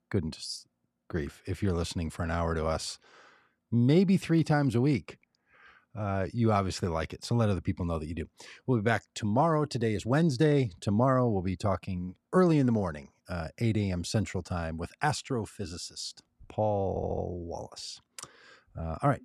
just Grief, if you're listening for an hour to us, maybe three times a week, uh, you obviously like it. So let other people know that you do. We'll be back tomorrow. Today is Wednesday. Tomorrow we'll be talking early in the morning, uh, 8 a.m. Central Time, with astrophysicist Paul Wallace. Uh, all